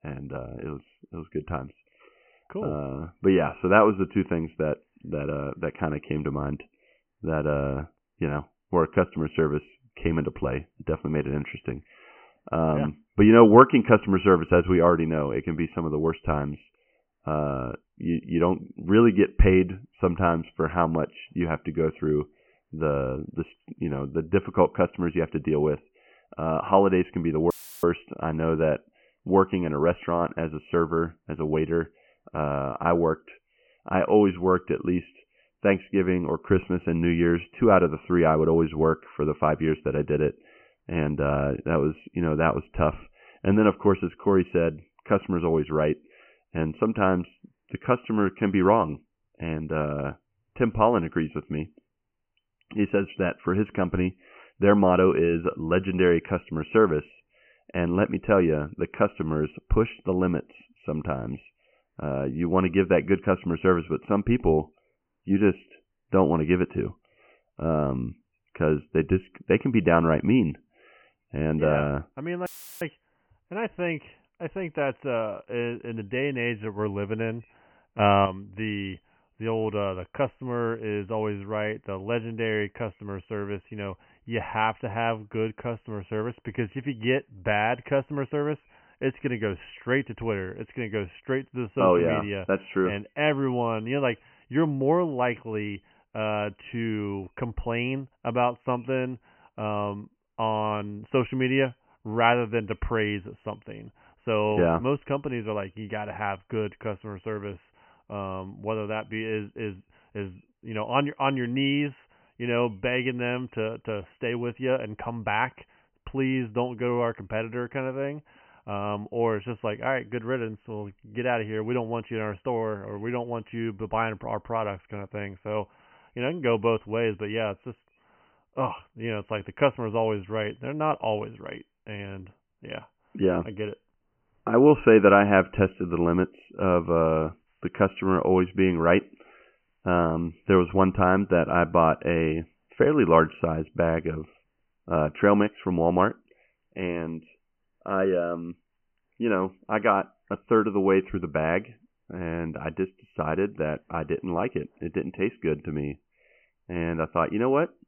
and uh, it was—it was good times. Cool, uh, but yeah. So that was the two things that that uh, that kind of came to mind. That uh, you know, where customer service came into play. definitely made it interesting. Um, yeah. But you know, working customer service, as we already know, it can be some of the worst times. Uh, you, you don't really get paid sometimes for how much you have to go through the, the you know the difficult customers you have to deal with. Uh, holidays can be the worst. I know that working in a restaurant as a server as a waiter, uh, I worked. I always worked at least Thanksgiving or Christmas and New Year's. Two out of the three, I would always work for the five years that I did it, and uh, that was you know that was tough. And then of course, as Corey said, customers always right, and sometimes. The customer can be wrong, and uh, Tim Pollan agrees with me. He says that for his company, their motto is legendary customer service. And let me tell you, the customers push the limits sometimes. Uh, you want to give that good customer service, but some people, you just don't want to give it to because um, they just, they can be downright mean. And yeah. uh, I mean, like, and I think I think that's uh, in the day and age that we're living in. Um, the the old uh, the customer is always right. The legendary customer service. You know, you have to have good customer service because if you get bad customer service, it's gonna go straight to Twitter. It's gonna go straight to the social oh, yeah. media. That's true. And everyone, you know, like you're more likely uh to complain about something um on social media. Rather than to praise something, so yeah. most companies are like, you got to have good customer service. Um, whether that be is is is you know on your on your knees, you know, begging them to to stay with you and come back, please don't go to our competitor kind of thing, um, or it's just like, all right, good riddance, we'll get out of here. We don't want you in our store, or we don't want you buying our products kind of thing. So, you know, it can go both ways, but yeah, it's just, oh, you know, it's like the customer is always right. They're not always right and yeah yeah i get it i will say that i have tested the limits of uh, the customer always being right um there was one time that i bought a fairly large size bag of uh trail mix from walmart and i um you know i got a third of the way through the bag and i just decided that i didn't like it it didn't taste good to me and i thought you know what